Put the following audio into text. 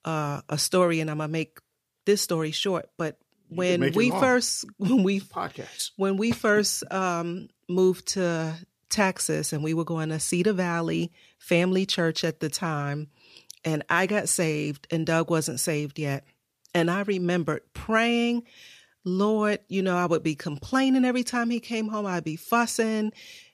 uh, a story, and I'm gonna make this story short, but you when we first when we podcast when we first um, moved to Texas and we were going to Cedar Valley family church at the time, and I got saved, and Doug wasn't saved yet, and I remembered praying. Lord, you know, I would be complaining every time he came home. I'd be fussing.